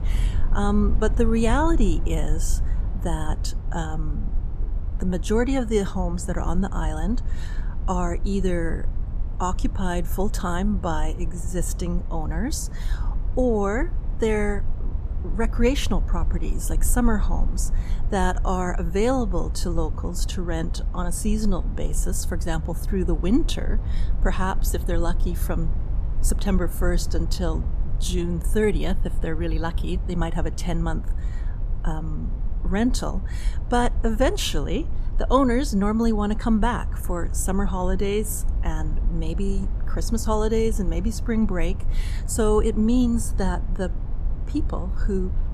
um but the reality is that um, the majority of the homes that are on the island are either occupied full time by existing owners or they're Recreational properties like summer homes that are available to locals to rent on a seasonal basis, for example, through the winter. Perhaps if they're lucky from September 1st until June 30th, if they're really lucky, they might have a 10 month um, rental. But eventually, the owners normally want to come back for summer holidays and maybe Christmas holidays and maybe spring break. So it means that the People who